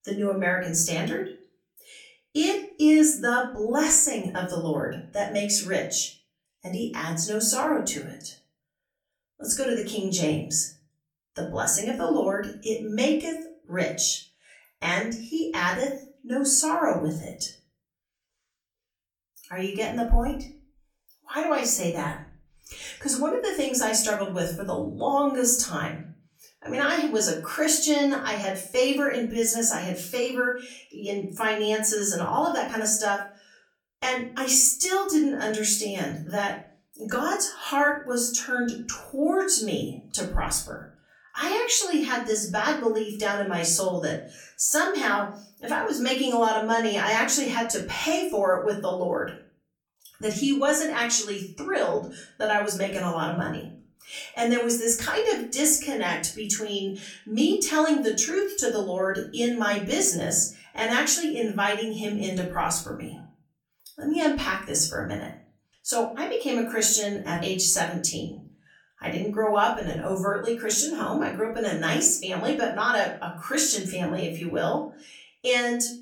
The New American Standard. It is the blessing of the Lord that makes rich, and he adds no sorrow to it. Let's go to the King James. The blessing of the Lord, it maketh rich, and he addeth no sorrow with it. Are you getting the point? Why do I say that? Because one of the things I struggled with for the longest time I mean, I was a Christian, I had favor in business, I had favor in finances, and all of that kind of stuff. And I still didn't understand that. God's heart was turned towards me to prosper. I actually had this bad belief down in my soul that somehow, if I was making a lot of money, I actually had to pay for it with the Lord, that He wasn't actually thrilled that I was making a lot of money. And there was this kind of disconnect between me telling the truth to the Lord in my business and actually inviting Him in to prosper me. Let me unpack this for a minute. So, I became a Christian at age 17. I didn't grow up in an overtly Christian home. I grew up in a nice family, but not a, a Christian family, if you will. And,